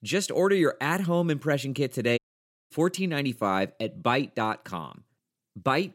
Just order your at home impression kit today $14.95 at bite.com. Bite